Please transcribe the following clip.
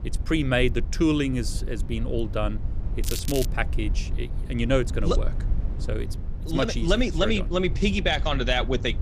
It's pre-made, the tooling is, has been all done. It's a small package and you know it's gonna Look- work. So it's, it's much. Let me easier let me let me, let me piggyback onto that with